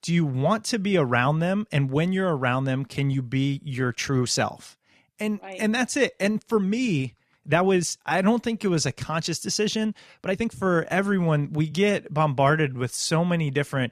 do you want to be around them, and when you're around them, can you be your true self and right. and that's it, and for me. That was I don't think it was a conscious decision, but I think for everyone we get bombarded with so many different